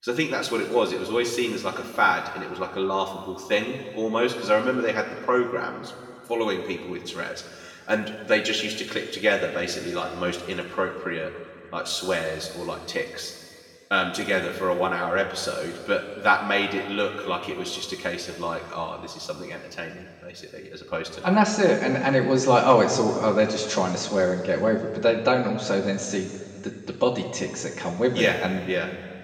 so I think that's what it was. It was always seen as like a fad and it was like a laughable thing almost. Because I remember they had the programs. Following people with Tourette's, and they just used to clip together basically like the most inappropriate like swears or like ticks, um, together for a one-hour episode. But that made it look like it was just a case of like, oh, this is something entertaining, basically, as opposed to. Like, and that's it, and and it was like, oh, it's all oh, they're just trying to swear and get away over it, but they don't also then see the the, the body ticks that come with it, yeah, and yeah.